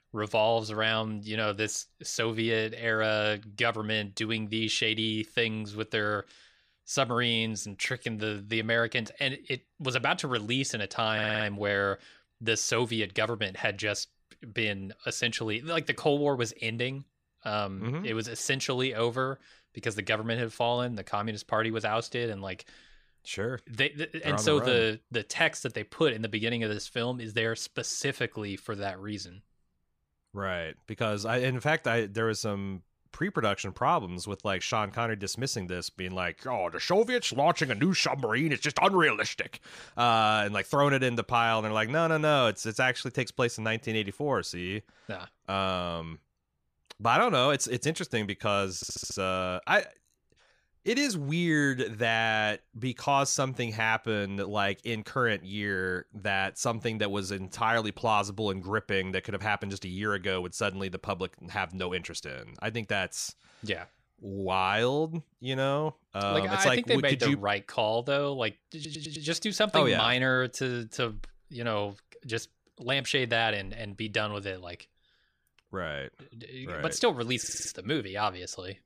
revolves around you know this Soviet era government doing these shady things with their submarines and tricking the the Americans and it was about to release in a time where the Soviet government had just been essentially like the Cold War was ending. Um, mm-hmm. it was essentially over because the government had fallen, the Communist Party was ousted and like sure they, they, and so the, the the text that they put in the beginning of this film is there specifically for that reason. Right. Because I in fact I there was some pre production problems with like Sean Connery dismissing this, being like, Oh, the Soviets launching a new submarine it's just unrealistic Uh and like throwing it in the pile and they're like, No, no, no, it's it's actually takes place in nineteen eighty four, see? Yeah. Um But I don't know, it's it's interesting because uh I it is weird that because something happened like in current year that something that was entirely plausible and gripping that could have happened just a year ago would suddenly the public have no interest in i think that's yeah wild you know um, like, it's I like think they w- made the you- right call though like just do something oh, yeah. minor to to you know just lampshade that and and be done with it like right but right. still release the movie obviously